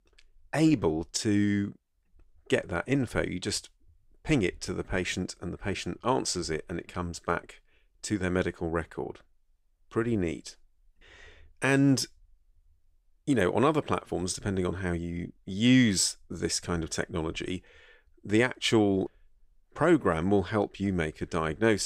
able to get that info. You just ping it to the patient, and the patient answers it, and it comes back to their medical record. Pretty neat. And, you know, on other platforms, depending on how you use this kind of technology, the actual program will help you make a